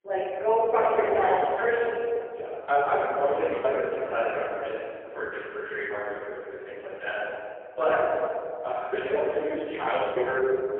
Like, go fuck probably yourself, more. Hershey. yeah, um, I would normally be on Hershey's side of the argument for tr- for trademark infringement and things like that, but uh, Hershey also used child labor